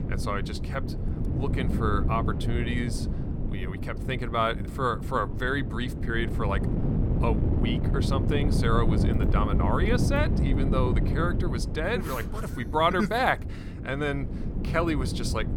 And so I just kept looking for opportunities we, we kept thinking about it for, for a very brief period, for like a week or something. Sarah was in the Dominaria set, even though the character was dead. We are like, what if we brought her back? And then Kelly was just like,